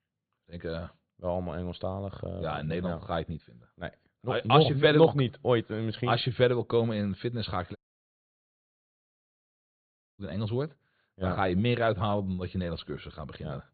Wel uh, uh, ja, allemaal Engelstalig. Uh, ja, in Nederland ja. ga ik het niet vinden. Nee. Nog, als je als je verder v- wil, nog niet, ooit. misschien. Als je verder wil komen in fitness, ga ik je letterlijk goed in Engels wordt. Ja. Dan ga je meer uithalen dan dat je Nederlands cursus gaat beginnen.